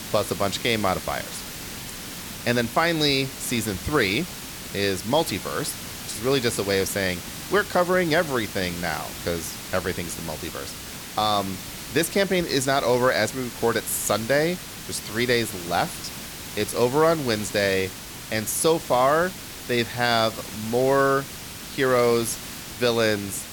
plus a bunch of game modifiers and then finally season three is multiverse which is really just a way of saying we're covering everything now because everything's the multiverse Um, this campaign is not over as we record it sunday there's three days left it's over on wednesday and so far they've have more heroes villains